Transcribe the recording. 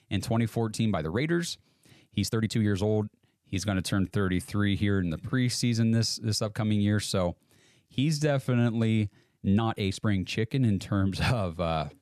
in 2014 by the Raiders. He's 32 years old. He's going to turn 33 here in the preseason this, this upcoming year, so he's definitely not a spring chicken in terms of uh,